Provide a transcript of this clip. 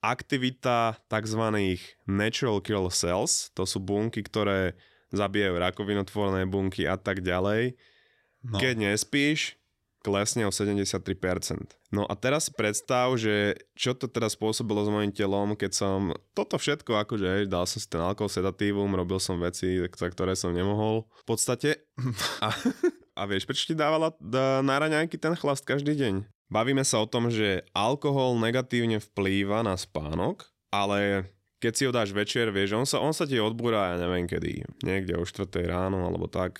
aktivita tzv. natural kill cells, to sú bunky, ktoré zabijajú rakovinotvorné bunky a tak ďalej. No. Keď nespíš, klesne o 73%. No a teraz si predstav, že čo to teda spôsobilo s mojim telom, keď som toto všetko, akože dal som si ten alkohol sedatívum, robil som veci, za ktoré som nemohol. V podstate... A, a vieš, prečo ti dávala náraňajky ten chlast každý deň? Bavíme sa o tom, že alkohol negatívne vplýva na spánok, ale keď si ho dáš večer, vieš, on sa, on sa ti odbúra, ja neviem kedy, niekde o 4. ráno alebo tak,